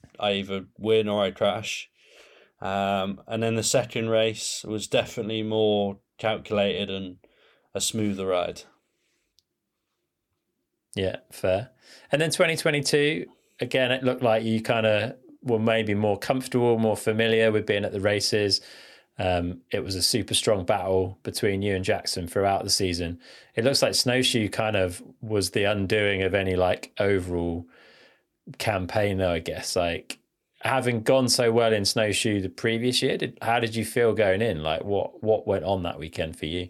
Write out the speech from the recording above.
I either win or I crash. Um, and then the second race was definitely more calculated and a smoother ride. Yeah, fair. And then twenty twenty two again, it looked like you kind of were maybe more comfortable, more familiar with being at the races um it was a super strong battle between you and Jackson throughout the season it looks like snowshoe kind of was the undoing of any like overall campaign though. i guess like having gone so well in snowshoe the previous year did, how did you feel going in like what what went on that weekend for you